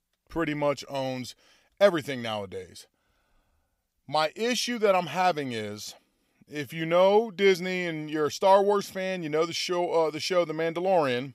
pretty much owns everything nowadays my issue that i'm having is if you know Disney and you're a Star Wars fan, you know the show. Uh, the show, The Mandalorian.